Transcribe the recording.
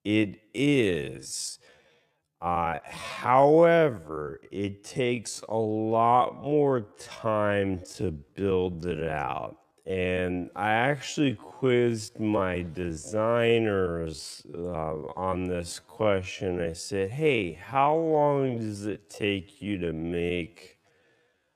it is uh, however it takes a lot more time to build it out and i actually quizzed my designers uh, on this question i said hey how long does it take you to make